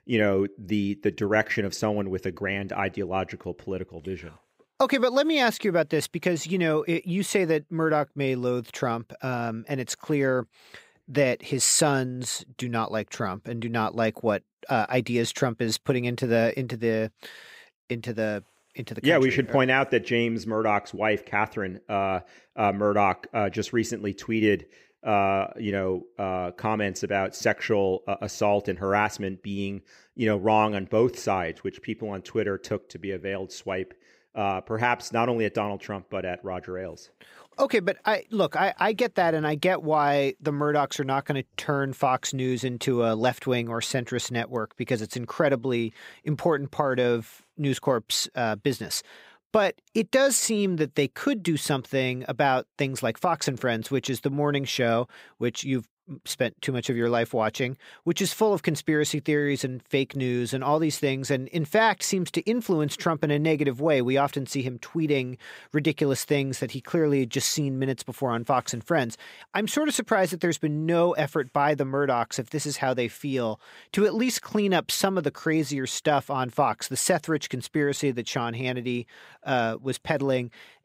you know, the the direction of someone with a grand ideological political vision. Okay, but let me ask you about this because you know it, you say that Murdoch may loathe Trump, um, and it's clear that his sons do not like Trump and do not like what uh, ideas Trump is putting into the into the into the into the. Country. Yeah, we should point out that James Murdoch's wife, Catherine uh, uh, Murdoch, uh, just recently tweeted. Uh, you know, uh, comments about sexual uh, assault and harassment being, you know, wrong on both sides, which people on Twitter took to be a veiled swipe, uh, perhaps not only at Donald Trump but at Roger Ailes. Okay, but I look, I, I get that, and I get why the Murdochs are not going to turn Fox News into a left wing or centrist network because it's incredibly important part of News Corp's uh, business. But it does seem that they could do something about things like Fox and Friends, which is the morning show, which you've Spent too much of your life watching, which is full of conspiracy theories and fake news and all these things, and in fact seems to influence Trump in a negative way. We often see him tweeting ridiculous things that he clearly had just seen minutes before on Fox and Friends. I'm sort of surprised that there's been no effort by the Murdochs, if this is how they feel, to at least clean up some of the crazier stuff on Fox, the Seth Rich conspiracy that Sean Hannity uh, was peddling.